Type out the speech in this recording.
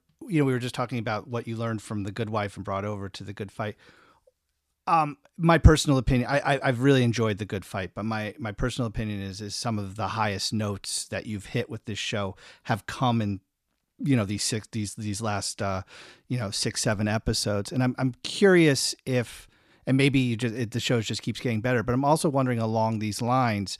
You know, we were just talking about what you learned from The Good Wife and brought over to The Good Fight. Um, my personal opinion, I, I, I've really enjoyed The Good Fight, but my, my personal opinion is, is some of the highest notes that you've hit with this show have come in you know these six, these these last, uh, you know, six seven episodes, and I'm I'm curious if, and maybe you just, if the show just keeps getting better, but I'm also wondering along these lines